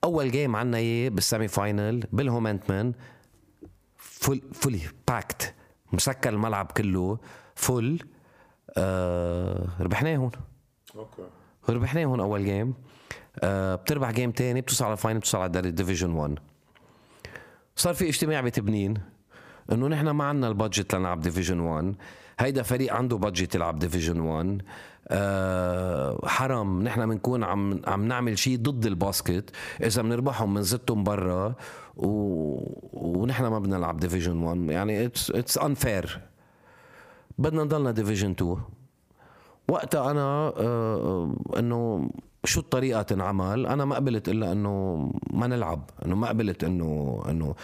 اول جيم عندنا ايه بالسيمي فاينل بالهومنتمن فول فولي باكت مسكر الملعب كله فول هون أه ربحناه هون اول جيم آه بتربح جيم ثاني بتوصل على الفاينل بتوصل على الديفيجن 1 صار في اجتماع بتبنين انه نحن ما عندنا البادجت لنلعب ديفيجن 1 هيدا فريق عنده بادجت يلعب ديفيجن 1 آه حرام نحن بنكون عم عم نعمل شيء ضد الباسكت اذا بنربحهم بنزتهم من برا و... ونحن ما بدنا نلعب ديفيجن 1 يعني اتس ان فير بدنا نضلنا ديفيجن 2 وقتها انا آه انه شو الطريقه تنعمل انا ما قبلت الا انه ما نلعب انه ما قبلت انه انه